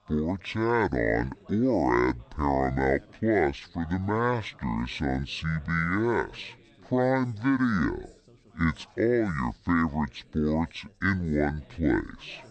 add on or add Paramount Plus for the Masters on CBS. Prime Video. It's all your favorite sports in one place.